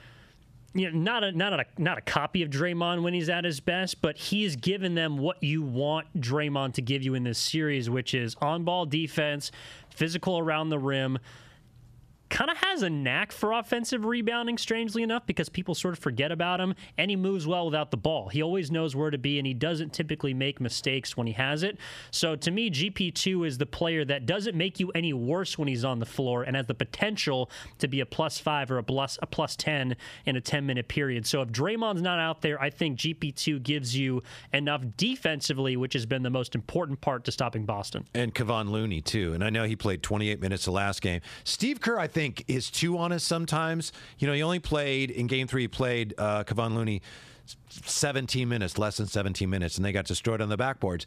you know, not, a, not, a, not a copy of Draymond when he's at his best, but he's given them what you want Draymond to give you in this series, which is on ball defense, physical around the rim, kind of has a knack for offensive rebounding, strangely enough, because people sort of forget about him, and he moves well without the ball. He always knows where to be, and he doesn't typically make mistakes when he has it. So, to me, GP2 is the player that doesn't make you any worse when he's on the floor and has the potential to be a plus five or a plus a plus 10 in a 10 minute period. So, if Draymond's not out there, I think GP2 gives you enough defensively, which has been the most important part to stopping Boston. And Kevon Looney, too. And I know he played 28 minutes the last game. Steve Kerr, I think, is too honest sometimes. You know, he only played in game three, he played uh, Kevon Looney. 17 minutes, less than 17 minutes, and they got destroyed on the backboards.